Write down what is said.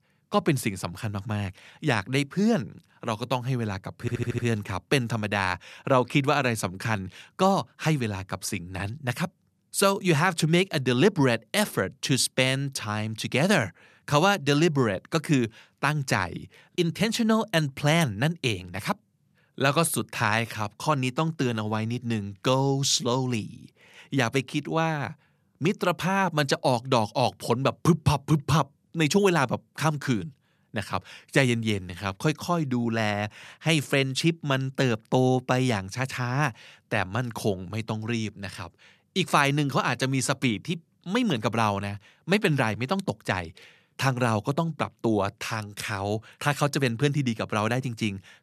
ก็เป็นสิ่งสําคัญมากๆอยากได้เพื่อนเราก็ต้องให้เวลากับเพื่อนครับเป็นธรรมดาเราคิดว่าอะไรสําคัญก็ให้เวลากับสิ่งนั้นนะครับ So you have to make a deliberate effort to spend time together คาว่า deliberate ก็คือตั้งใจ intentional and plan นั่นเองนะครับแล้วก็สุดท้ายครับข้อนี้ต้องเตือนเอาไว้นิดหนึ่ง go slowly อย่าไปคิดว่ามิตรภาพมันจะออกดอกออกผลแบบพึบๆัึบๆในช่วงเวลาแบบข้ามคืนนะใจเย็นๆนะครับค่อยๆดูแลให้เฟรนด์ชิปมันเติบโตไปอย่างช้าๆแต่มั่นคงไม่ต้องรีบนะครับอีกฝ่ายหนึ่งเขาอาจจะมีสปีดที่ไม่เหมือนกับเรานะไม่เป็นไรไม่ต้องตกใจทางเราก็ต้องปรับตัวทางเขาถ้าเขาจะเป็นเพื่อนที่ดีกับเราได้จริงๆเ